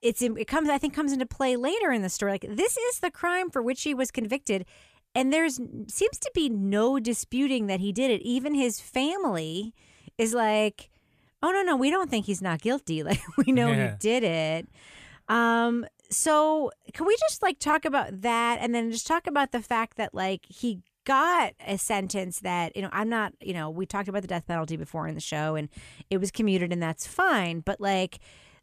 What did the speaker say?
It's in, it comes i think comes into play later in the story like this is the crime for which he was convicted and there's seems to be no disputing that he did it even his family is like oh no no we don't think he's not guilty like we know yeah. he did it um so can we just like talk about that and then just talk about the fact that like he got a sentence that you know i'm not you know we talked about the death penalty before in the show and it was commuted and that's fine but like